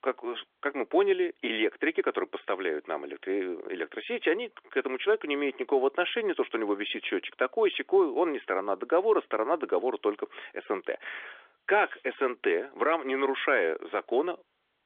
как, как мы поняли электрики которые поставляют нам электри... электросети они к этому человеку не имеют никакого отношения то что у него висит счетчик такой сякой он не сторона договора сторона договора только снт как снт в не нарушая закона